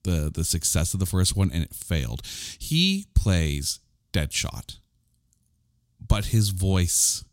the, the success of the first one, and it failed. He plays Deadshot, but his voice